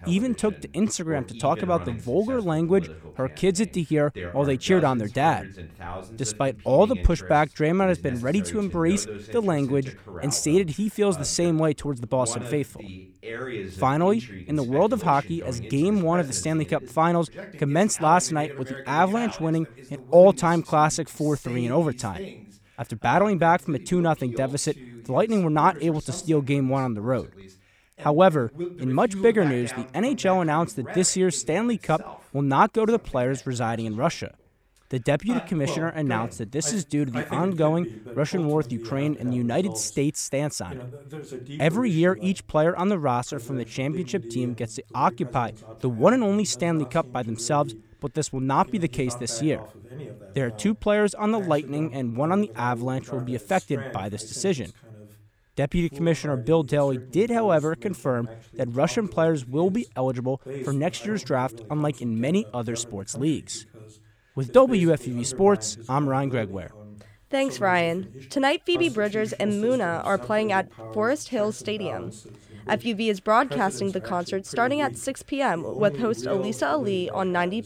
even took to Instagram to talk about the vulgar language her kids had to hear while they cheered on their dad. Despite all the pushback, Draymond has been ready to embrace the language and stated he feels the same way towards the Boston faithful. Finally, in the world of hockey, as Game 1 of the Stanley Cup Finals commenced last night with the Avalanche winning an all-time classic 4-3 in overtime after battling back from a 2-nothing deficit, the Lightning were not able to steal Game 1 on the road. However, in much bigger news, the NHL announced that this year's Stanley Cup will not go to the players residing in Russia. The deputy commissioner announced that this is due to the ongoing Russian war with Ukraine and the United States stance on it. Every year, each player on the roster from the championship team gets to occupy the one and only Stanley Cup by themselves, but this will not be the case this year. There are two players on the Lightning and one on the Avalanche who will be affected by this decision. Deputy Commissioner Bill Daley did, however, confirm that Russian players will be eligible for next year's draft, unlike in many other sports leagues. With WFUV Sports, I'm Ryan Gregware. Thanks, Ryan. Tonight, Phoebe Bridgers and Muna are playing at Forest Hills Stadium. FUV is broadcasting the concert starting at 6 p.m. with host Elisa Ali on